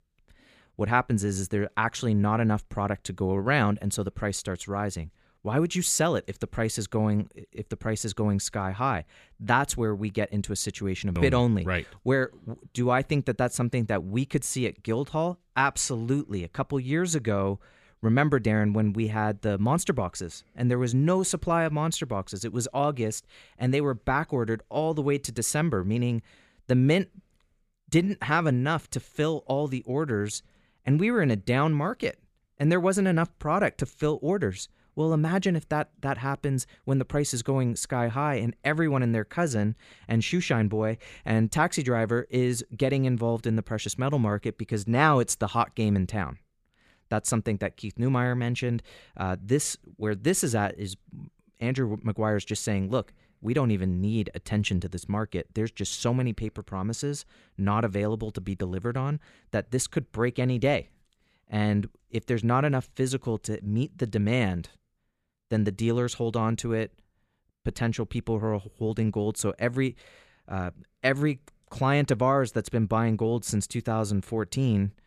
What happens is, is there's actually not enough product to go around, and so the price starts rising. Why would you sell it if the price is going if the price is going sky high? That's where we get into a situation of bid only, only. Right. Where do I think that that's something that we could see at Guildhall? Absolutely. A couple years ago, remember, Darren, when we had the monster boxes and there was no supply of monster boxes. It was August and they were back ordered all the way to December, meaning the mint didn't have enough to fill all the orders, and we were in a down market and there wasn't enough product to fill orders. Well, imagine if that that happens when the price is going sky high, and everyone and their cousin and shoeshine boy and taxi driver is getting involved in the precious metal market because now it's the hot game in town. That's something that Keith Newmeyer mentioned. Uh, this, where this is at, is Andrew McGuire is just saying, "Look, we don't even need attention to this market. There's just so many paper promises not available to be delivered on that this could break any day, and if there's not enough physical to meet the demand." Then the dealers hold on to it. Potential people who are holding gold. So every uh, every client of ours that's been buying gold since 2014,